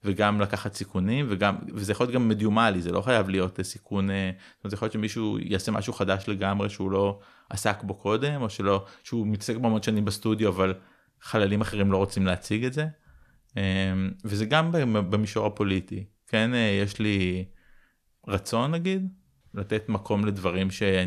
וגם לקחת סיכונים וגם זה יכול להיות גם מדיומלי זה לא חייב להיות סיכון זה יכול להיות שמישהו יעשה משהו חדש לגמרי שהוא לא עסק בו קודם או שלא שהוא בו מאוד שנים בסטודיו אבל חללים אחרים לא רוצים להציג את זה. וזה גם במישור הפוליטי כן יש לי רצון נגיד לתת מקום לדברים